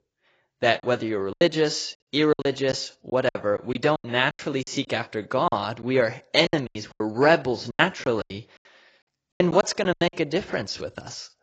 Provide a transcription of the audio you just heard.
that whether you're religious, irreligious, whatever, we don't naturally seek after God, we are enemies, we're rebels naturally, then what's going to make a difference with us?